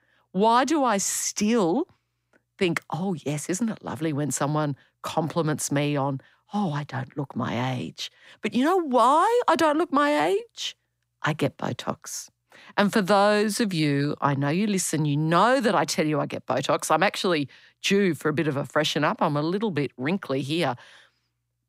why do i still think oh yes isn't it lovely when someone compliments me on oh i don't look my age but you know why i don't look my age i get botox and for those of you, I know you listen, you know that I tell you I get Botox. I'm actually due for a bit of a freshen up. I'm a little bit wrinkly here.